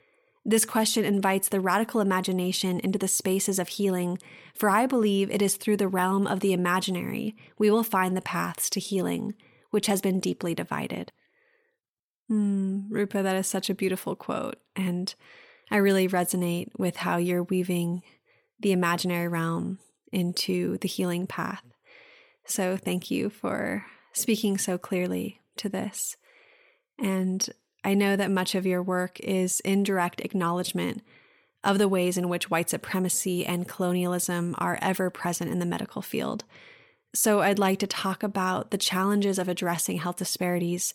This question invites the radical imagination into the spaces of healing, for I believe it is through the realm of the imaginary we will find the paths to healing, which has been deeply divided. Mm, Rupa, that is such a beautiful quote, and I really resonate with how you're weaving. The imaginary realm into the healing path. So, thank you for speaking so clearly to this. And I know that much of your work is indirect acknowledgement of the ways in which white supremacy and colonialism are ever present in the medical field. So, I'd like to talk about the challenges of addressing health disparities,